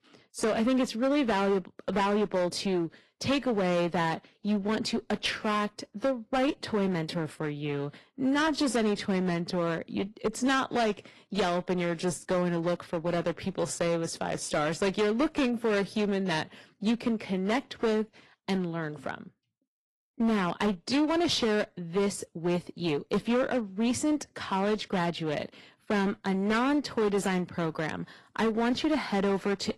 So, I think it's really valuable, valuable to take away that you want to attract the right toy mentor for you, not just any toy mentor. You, it's not like Yelp and you're just going to look for what other people say was five stars. Like you're looking for a human that you can connect with and learn from. Now, I do want to share this with you. If you're a recent college graduate, from a non toy design program, I want you to head over to